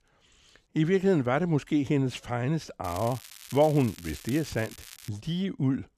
I virkeligheden var det måske hendes fejnest arve, hvor hun, hvis det er sandt, lige ud